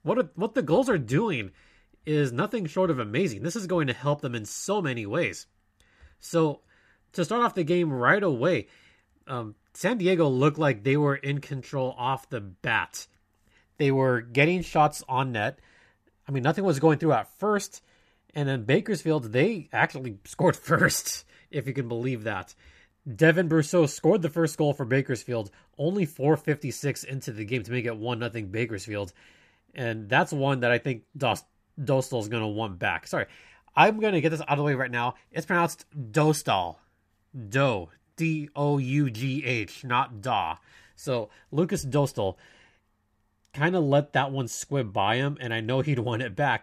What, are, what the goals are doing is nothing short of amazing. This is going to help them in so many ways. So, to start off the game right away, um, San Diego looked like they were in control off the bat. They were getting shots on net. I mean, nothing was going through at first. And then Bakersfield, they actually scored first, if you can believe that. Devin Brousseau scored the first goal for Bakersfield, only 4.56 into the game to make it 1 0 Bakersfield. And that's one that I think Dostal is going to want back. Sorry. I'm going to get this out of the way right now. It's pronounced Dostal. D O U G H, not DA. So Lucas Dostal. Kind of let that one squib by him, and I know he'd want it back.